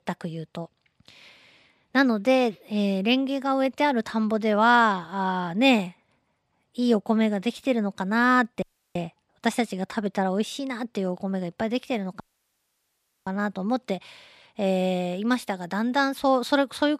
たく言うとなので、えー、レンゲが植えてある田んぼではねいいお米ができてるのかなって私たちが食べたらおいしいなっていうお米がいっぱいできてるのかなと思って。えー、いましたがだんだんそう,そ,れそうい